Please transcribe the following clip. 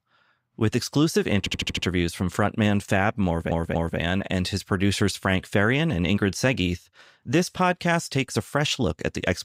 With exclusive interviews from frontman Fab Morvan and his producers Frank Farrian and Ingrid Segeith, this podcast takes a fresh look at the